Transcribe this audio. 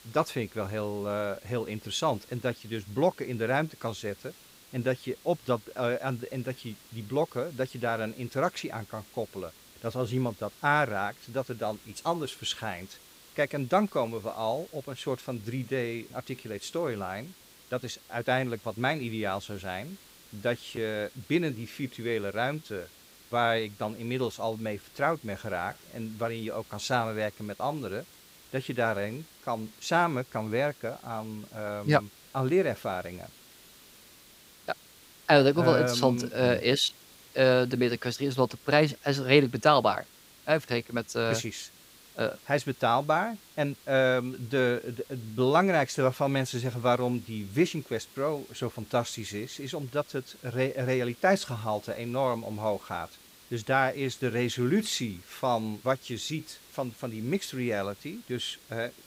Dat vind ik wel heel, uh, heel interessant. En dat je dus blokken in de ruimte kan zetten. En dat, je op dat, uh, en dat je die blokken, dat je daar een interactie aan kan koppelen. Dat als iemand dat aanraakt, dat er dan iets anders verschijnt. Kijk, en dan komen we al op een soort van 3D Articulate Storyline. Dat is uiteindelijk wat mijn ideaal zou zijn: dat je binnen die virtuele ruimte, waar ik dan inmiddels al mee vertrouwd ben geraakt. en waarin je ook kan samenwerken met anderen, dat je daarin kan, samen kan werken aan, um, ja. aan leerervaringen. En wat ook wel um, interessant uh, is, uh, de meter quest 3, is dat de prijs is redelijk betaalbaar is. Uh, Precies. Uh, Hij is betaalbaar. En um, de, de, het belangrijkste waarvan mensen zeggen waarom die Vision Quest Pro zo fantastisch is, is omdat het re- realiteitsgehalte enorm omhoog gaat. Dus daar is de resolutie van wat je ziet van, van die mixed reality. Dus uh,